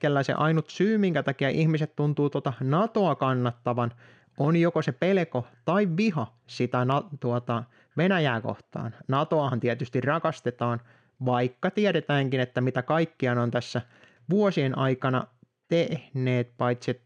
se ainut syy, minkä takia ihmiset tuntuu tuota Natoa kannattavan, on joko se peleko tai viha sitä Na- tuota Venäjää kohtaan. Natoahan tietysti rakastetaan, vaikka tiedetäänkin, että mitä kaikkia on tässä vuosien aikana tehneet, paitsi